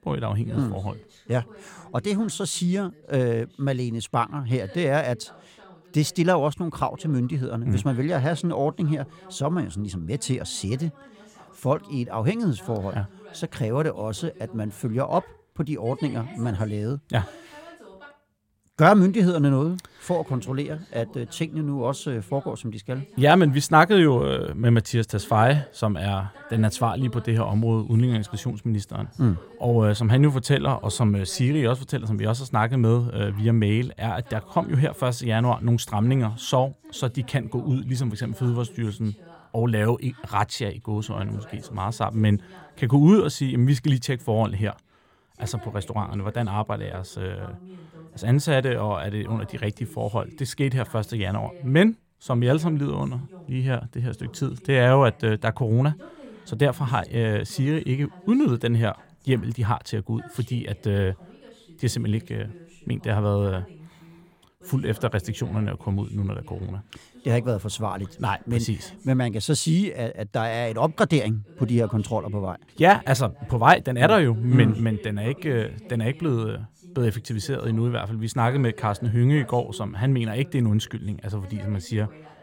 mm. et afhængighedsforhold. forhold. Mm. Ja, og det hun så siger, Malines øh, Malene Spanger her, det er, at det stiller jo også nogle krav til myndighederne. Mm. Hvis man vælger at have sådan en ordning her, så er man jo sådan ligesom med til at sætte folk i et afhængighedsforhold, ja. så kræver det også, at man følger op på de ordninger, man har lavet. Ja. Gør myndighederne noget for at kontrollere, at tingene nu også foregår, som de skal? Ja, men vi snakkede jo med Mathias Tasfaye, som er den ansvarlige på det her område, udenlændings- og mm. og som han nu fortæller, og som Siri også fortæller, som vi også har snakket med via mail, er, at der kom jo her 1. januar nogle stramninger, så, så de kan gå ud, ligesom f.eks. Fødevarestyrelsen, og lave ratcha i gåsøjne, måske så meget sammen, men kan gå ud og sige, at vi skal lige tjekke forholdet her, altså på restauranterne, hvordan arbejder jeres, øh, jeres ansatte, og er det under de rigtige forhold? Det skete her 1. januar. Men, som vi alle sammen lider under, lige her, det her stykke tid, det er jo, at øh, der er corona. Så derfor har øh, Siri ikke udnyttet den her hjemmel, de har til at gå ud, fordi at, øh, de har simpelthen ikke øh, ment, at det har været... Øh, fuldt efter restriktionerne og komme ud nu når der er corona. Det har ikke været forsvarligt. Nej, men, præcis. Men man kan så sige at, at der er en opgradering på de her kontroller på vej. Ja, altså på vej, den er der jo, mm. men, men den er ikke den er ikke blevet blevet effektiviseret endnu i hvert fald. Vi snakkede med Carsten Hynge i går, som han mener ikke det er en undskyldning, altså fordi som man siger,